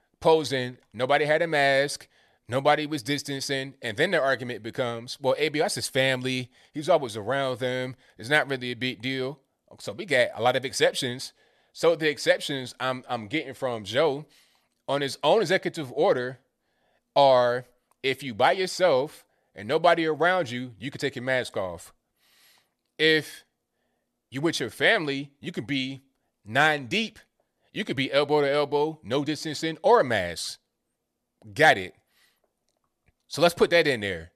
posing. Nobody had a mask. Nobody was distancing. And then the argument becomes, "Well, A B, that's his family. He's always around them. It's not really a big deal." So we got a lot of exceptions. So the exceptions I'm I'm getting from Joe on his own executive order are if you by yourself and nobody around you, you can take your mask off. If you with your family, you could be nine deep. You could be elbow to elbow, no distancing or a mask. Got it. So let's put that in there.